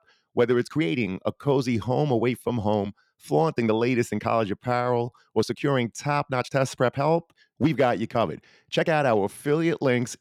Whether it's creating a cozy home away from home, flaunting the latest in college apparel, or securing top notch test prep help, We've got you covered. Check out our affiliate links